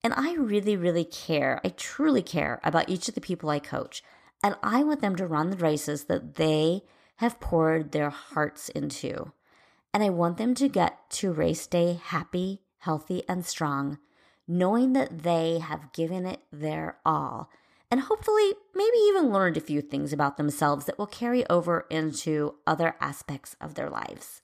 And I really, really care. I truly care about each of the people I coach. And I want them to run the races that they have poured their hearts into. And I want them to get to race day happy, healthy, and strong, knowing that they have given it their all and hopefully maybe even learned a few things about themselves that will carry over into other aspects of their lives